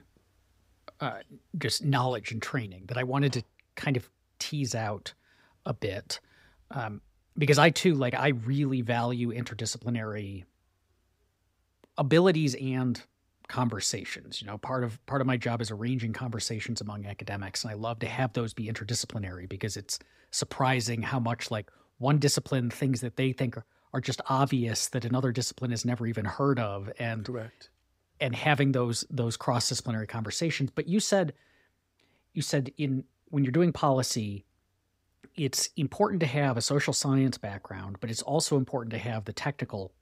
uh, just knowledge and training that I wanted to kind of tease out a bit um, because I, too, like I really value interdisciplinary abilities and conversations. You know, part of part of my job is arranging conversations among academics. And I love to have those be interdisciplinary because it's surprising how much like one discipline things that they think are just obvious that another discipline has never even heard of. And, Correct. and having those those cross-disciplinary conversations. But you said you said in when you're doing policy, it's important to have a social science background, but it's also important to have the technical